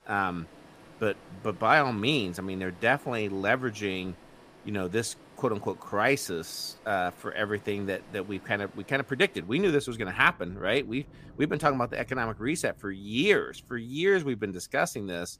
um but but by all means I mean they're definitely leveraging you know this "Quote unquote crisis uh, for everything that that we've kind of we kind of predicted. We knew this was going to happen, right? We've we've been talking about the economic reset for years. For years we've been discussing this,